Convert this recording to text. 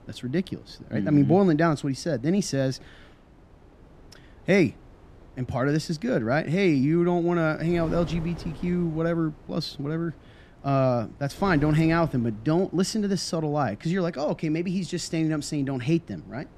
That's ridiculous, right? Mm-hmm. I mean, boiling it down, that's what he said. Then he says, Hey, and part of this is good, right? Hey, you don't want to hang out with LGBTQ whatever plus whatever. Uh, that's fine. Don't hang out with them, but don't listen to this subtle lie because you're like, oh, okay, maybe he's just standing up saying don't hate them, right?